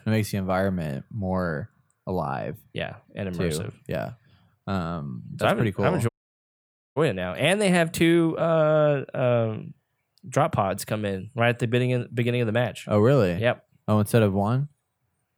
It makes the environment more alive. Yeah, and immersive. Too. Yeah um that's I'm, pretty cool i'm enjoying it now and they have two uh um uh, drop pods come in right at the beginning, of the beginning of the match oh really yep oh instead of one